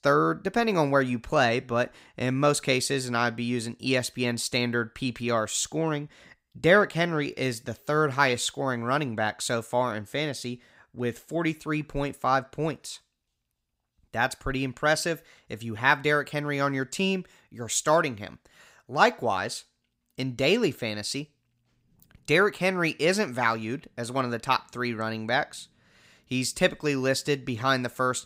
third, depending on where you play, but in most cases, and I'd be using ESPN standard PPR scoring, Derrick Henry is the third highest scoring running back so far in fantasy with 43.5 points. That's pretty impressive. If you have Derrick Henry on your team, you're starting him. Likewise, in daily fantasy, Derrick Henry isn't valued as one of the top three running backs. He's typically listed behind the first